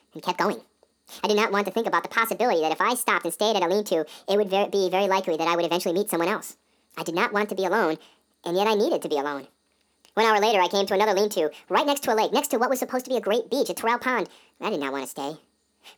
and kept going. I did not want to think about the possibility that if I stopped and stayed at a lean-to, it would be very likely that I would eventually meet someone else. I did not want to be alone, and yet I needed to be alone. One hour later, I came to another lean to right next to a lake, next to what was supposed to be a great beach, a Toral Pond. I did not want to stay.